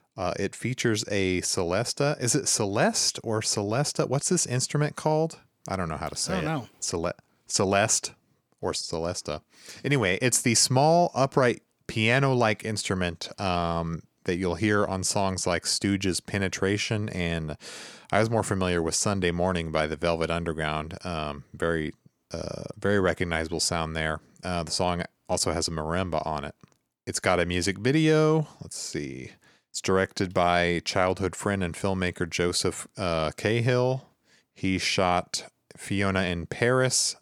Uh, it features a Celesta. Is it Celeste or Celesta? What's this instrument called? I don't know how to say I don't it. I Cele- Celeste or Celesta. Anyway, it's the small, upright piano like instrument um, that you'll hear on songs like Stooge's Penetration. And I was more familiar with Sunday Morning by the Velvet Underground. Um, very, uh, very recognizable sound there. Uh, the song also has a marimba on it. It's got a music video. Let's see. It's directed by childhood friend and filmmaker Joseph uh, Cahill. He shot Fiona in Paris,